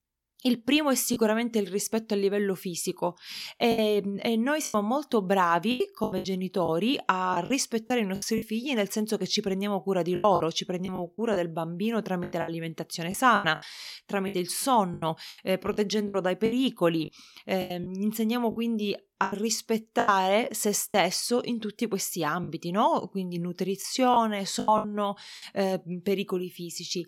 Il primo è sicuramente il rispetto a livello fisico, e, e noi siamo molto bravi come genitori a rispettare i nostri figli: nel senso che ci prendiamo cura di loro, ci prendiamo cura del bambino tramite l'alimentazione sana, tramite il sonno, eh, proteggendolo dai pericoli. Eh, insegniamo quindi a rispettare se stesso in tutti questi ambiti, no? quindi nutrizione, sonno, eh, pericoli fisici.